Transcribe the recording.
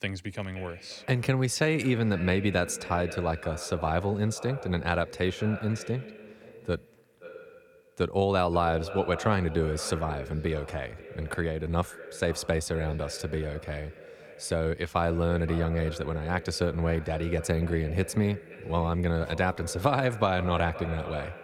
becoming worse. And can we say even that maybe that's tied to like a survival instinct and an adaptation instinct, that that all our lives, what we're trying to do is survive and be okay, and create enough safe space around us to be okay. So if I learn at a young age that when I act a certain way, Daddy gets angry and hits me, well, I'm going to adapt and survive by not acting that way.